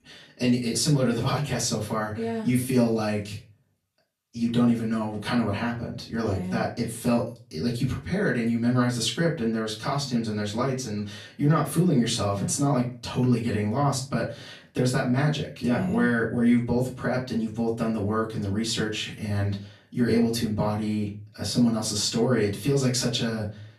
and it's similar to the podcast so far, yeah. you feel like you don't even know kind of what happened. You're like yeah, yeah. that, it felt like you prepared and you memorized the script, and there's costumes and there's lights, and you're not fooling yourself. Yeah. It's not like totally getting lost, but there's that magic, yeah, yeah, yeah. Where where you've both prepped and you've both done the work and the research and you're able to embody Someone else's story. It feels like such a